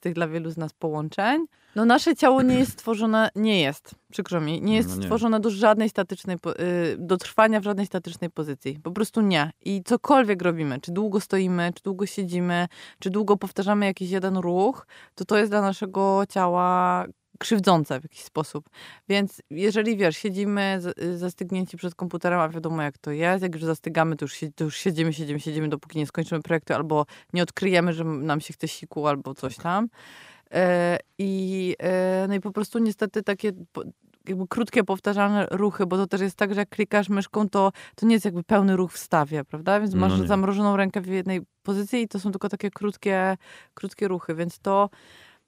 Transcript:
dla wielu z nas połączeń. No nasze ciało nie jest stworzone, nie jest, przykro mi, nie jest stworzone no nie. Do, żadnej statycznej, do trwania w żadnej statycznej pozycji. Po prostu nie. I cokolwiek robimy, czy długo stoimy, czy długo siedzimy, czy długo powtarzamy jakiś jeden ruch, to to jest dla naszego ciała krzywdzące w jakiś sposób. Więc jeżeli, wiesz, siedzimy z, zastygnięci przed komputerem, a wiadomo jak to jest, jak już zastygamy, to już, si- to już siedzimy, siedzimy, siedzimy, dopóki nie skończymy projektu, albo nie odkryjemy, że nam się chce siku, albo coś okay. tam. I, no I po prostu niestety takie jakby krótkie, powtarzalne ruchy, bo to też jest tak, że jak klikasz myszką, to, to nie jest jakby pełny ruch w stawie, prawda? Więc masz no zamrożoną rękę w jednej pozycji i to są tylko takie krótkie, krótkie ruchy, więc to